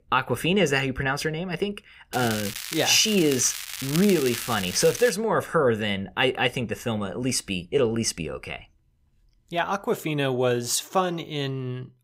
Aquafina, is that how you pronounce her name, I think? Uh yeah. she is really funny. So if there's more of her then I, I think the film will at least be it'll at least be okay. Yeah, Aquafina was fun in